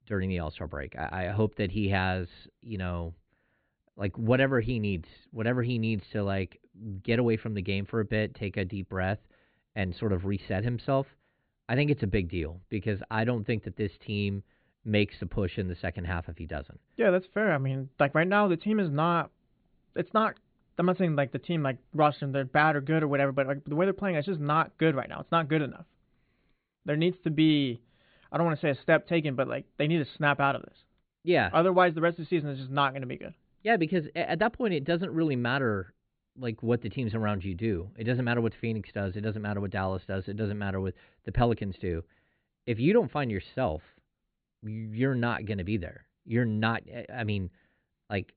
During the All Star break, I hope that he has, you know, like whatever he needs, whatever he needs to like get away from the game for a bit, take a deep breath and sort of reset himself. I think it's a big deal because I don't think that this team makes the push in the second half if he doesn't. Yeah, that's fair. I mean, like right now, the team is not, it's not, I'm not saying like the team, like Ross they're bad or good or whatever, but like the way they're playing, it's just not good right now. It's not good enough. There needs to be, I don't want to say a step taken, but like they need to snap out of this. Yeah. Otherwise, the rest of the season is just not going to be good. Yeah, because at that point, it doesn't really matter, like what the teams around you do. It doesn't matter what Phoenix does. It doesn't matter what Dallas does. It doesn't matter what the Pelicans do. If you don't find yourself, you're not going to be there. You're not. I mean, like